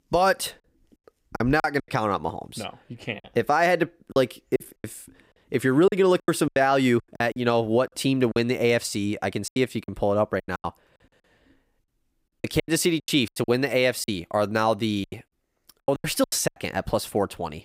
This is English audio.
but i'm not gonna count on mahomes no you can't if i had to like if if if you're really gonna look for some value at you know what team to win the AFC, I can see if you can pull it up right now. The Kansas City Chiefs to win the AFC are now the oh they're still second at plus four twenty.